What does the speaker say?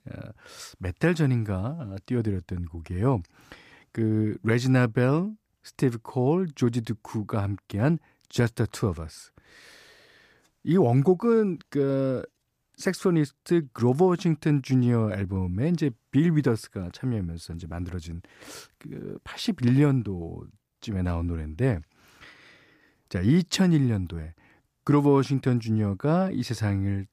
몇달 전인가 뛰어드렸던 곡이에요. 그, 레지나 벨, 스티브 콜, 조지 드쿠가 함께한 Just the Two of Us. 이 원곡은 그, 섹스포니스트 그로버싱턴 주니어 앨범에 이제 빌위더스가 참여하면서 이제 만들어진 그 81년도쯤에 나온 노래인데 자 2001년도에 그로버싱턴 주니어가 이 세상을